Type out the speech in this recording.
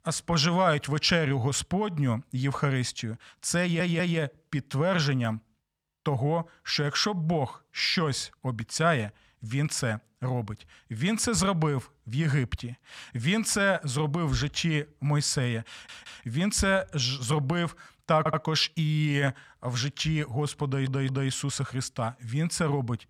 споживають вечерю Господню Євхаристію, це є підтвердженням того, що якщо Бог щось обіцяє. Він це робить. Він це зробив в Єгипті. Він це зробив в житті Мойсея. Він це зробив також і в житті Господа Ісуса Христа. Він це